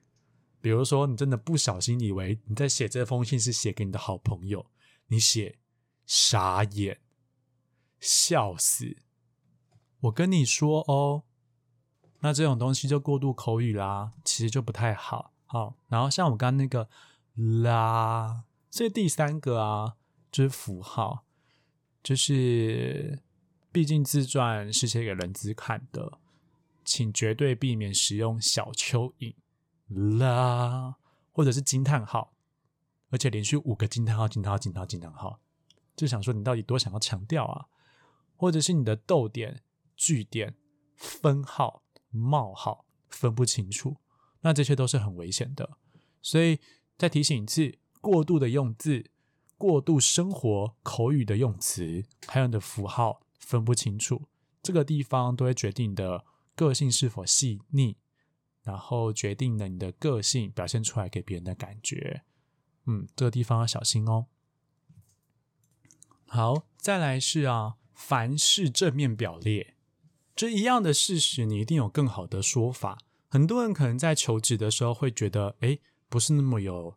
，比如说你真的不小心以为你在写这封信是写给你的好朋友，你写傻眼。笑死！我跟你说哦，那这种东西就过度口语啦、啊，其实就不太好。好、哦，然后像我刚刚那个啦，这第三个啊，就是符号，就是毕竟自传是写给人资看的，请绝对避免使用小蚯蚓啦，或者是惊叹号，而且连续五个惊叹号，惊叹号，惊叹号，惊叹号，叹号就想说你到底多想要强调啊！或者是你的逗点、句点、分号、冒号分不清楚，那这些都是很危险的。所以再提醒一次，过度的用字、过度生活口语的用词，还有你的符号分不清楚，这个地方都会决定你的个性是否细腻，然后决定了你的个性表现出来给别人的感觉。嗯，这个地方要小心哦。好，再来是啊。凡是正面表列，这一样的事实，你一定有更好的说法。很多人可能在求职的时候会觉得，哎，不是那么有